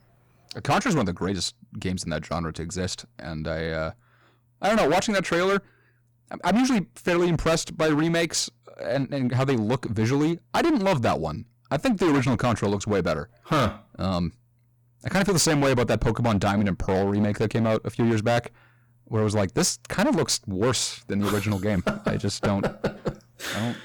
Contra is one of the greatest games in that genre to exist, and I, uh, I don't know. Watching that trailer, I'm usually fairly impressed by remakes and, and how they look visually. I didn't love that one. I think the original Contra looks way better. Huh. Um, I kind of feel the same way about that Pokemon Diamond and Pearl remake that came out a few years back. Where it was like this kind of looks worse than the original game. I just don't I, don't,